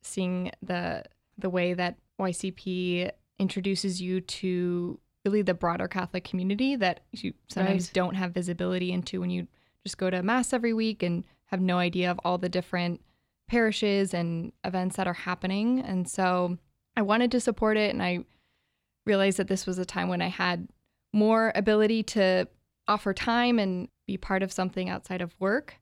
seeing the the way that YCP introduces you to really the broader Catholic community that you sometimes right. don't have visibility into when you just go to mass every week and have no idea of all the different Parishes and events that are happening. And so I wanted to support it. And I realized that this was a time when I had more ability to offer time and be part of something outside of work.